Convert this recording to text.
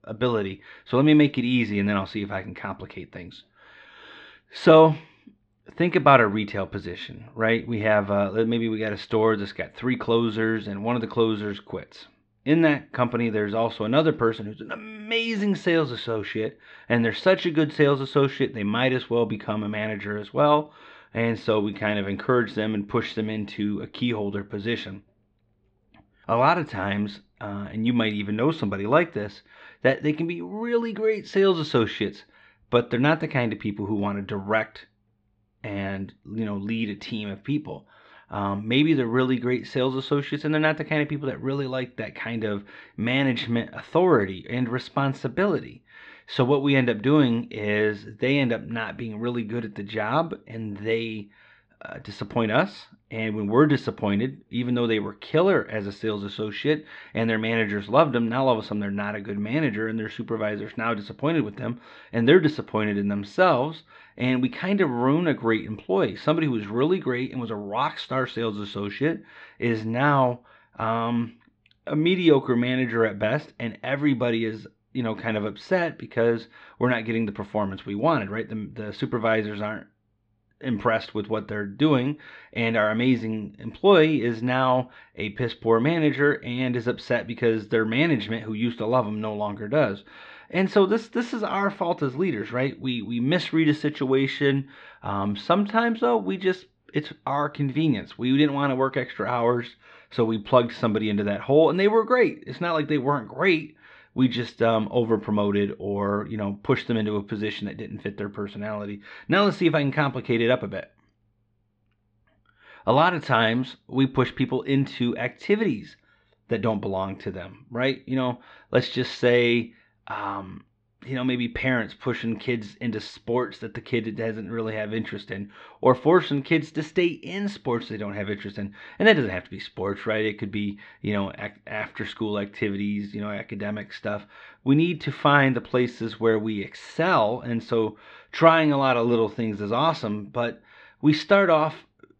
ability. So let me make it easy and then I'll see if I can complicate things. So think about a retail position, right? We have uh, maybe we got a store that's got three closers and one of the closers quits. In that company, there's also another person who's an amazing sales associate and they're such a good sales associate they might as well become a manager as well. And so we kind of encourage them and push them into a keyholder position. A lot of times, uh, and you might even know somebody like this, that they can be really great sales associates, but they're not the kind of people who want to direct and you know lead a team of people. Um, maybe they're really great sales associates, and they're not the kind of people that really like that kind of management authority and responsibility. So, what we end up doing is they end up not being really good at the job, and they uh, disappoint us and when we're disappointed even though they were killer as a sales associate and their managers loved them now all of a sudden they're not a good manager and their supervisors now disappointed with them and they're disappointed in themselves and we kind of ruin a great employee somebody who was really great and was a rock star sales associate is now um, a mediocre manager at best and everybody is you know kind of upset because we're not getting the performance we wanted right the, the supervisors aren't impressed with what they're doing and our amazing employee is now a piss poor manager and is upset because their management who used to love them no longer does and so this this is our fault as leaders right we we misread a situation um sometimes though we just it's our convenience we didn't want to work extra hours so we plugged somebody into that hole and they were great it's not like they weren't great we just um, over promoted or you know pushed them into a position that didn't fit their personality now let's see if i can complicate it up a bit a lot of times we push people into activities that don't belong to them right you know let's just say um, you know, maybe parents pushing kids into sports that the kid doesn't really have interest in, or forcing kids to stay in sports they don't have interest in. And that doesn't have to be sports, right? It could be, you know, ac- after school activities, you know, academic stuff. We need to find the places where we excel. And so trying a lot of little things is awesome, but we start off.